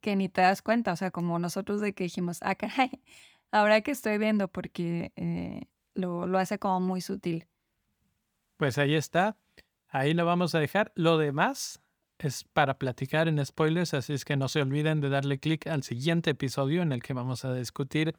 que ni te das cuenta, o sea, como nosotros de que dijimos, ah, caray, ahora que estoy viendo porque eh, lo, lo hace como muy sutil. Pues ahí está, ahí lo vamos a dejar. Lo demás es para platicar en spoilers, así es que no se olviden de darle clic al siguiente episodio en el que vamos a discutir